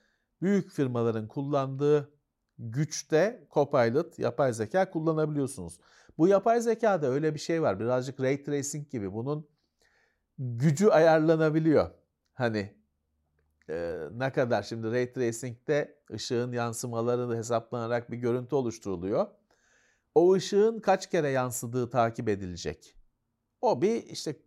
büyük firmaların kullandığı güçte Copilot yapay zeka kullanabiliyorsunuz. Bu yapay zekada öyle bir şey var birazcık rate Tracing gibi bunun gücü ayarlanabiliyor. Hani ne kadar şimdi Ray Tracing'de ışığın yansımaları hesaplanarak bir görüntü oluşturuluyor. O ışığın kaç kere yansıdığı takip edilecek. O bir işte